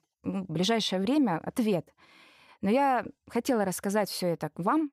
в ближайшее время ответ. Но я хотела рассказать все это к вам